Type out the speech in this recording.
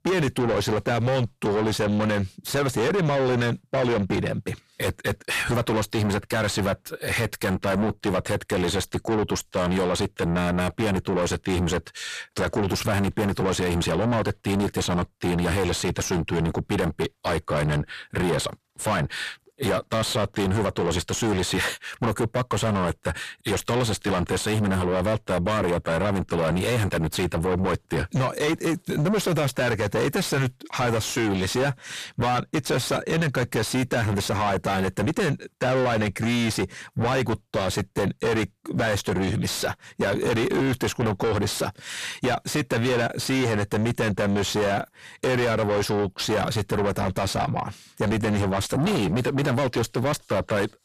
pienituloisilla tämä monttu oli semmoinen selvästi erimallinen, paljon pidempi että et, hyvätulosti ihmiset kärsivät hetken tai muuttivat hetkellisesti kulutustaan, jolla sitten nämä, nämä pienituloiset ihmiset, tai kulutus väheni, niin pienituloisia ihmisiä lomautettiin, irtisanottiin ja heille siitä syntyi niin kuin pidempiaikainen riesa. Fine ja taas saatiin tulosista syyllisiä. Mun on kyllä pakko sanoa, että jos tuollaisessa tilanteessa ihminen haluaa välttää baaria tai ravintolaa, niin eihän tämä nyt siitä voi moittia. No ei, ei tämmöistä on taas tärkeää, että ei tässä nyt haeta syyllisiä, vaan itse asiassa ennen kaikkea sitähän tässä haetaan, että miten tällainen kriisi vaikuttaa sitten eri väestöryhmissä ja eri yhteiskunnan kohdissa. Ja sitten vielä siihen, että miten tämmöisiä eriarvoisuuksia sitten ruvetaan tasaamaan ja miten niihin vastataan. Niin, miten, miten valtio sitten vastaa tai